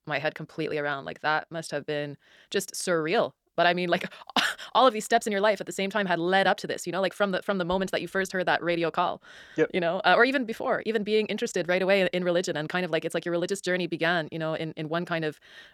my head completely around like that must have been just surreal but i mean like all of these steps in your life at the same time had led up to this you know like from the from the moment that you first heard that radio call yeah you know uh, or even before even being interested right away in, in religion and kind of like it's like your religious journey began you know in in one kind of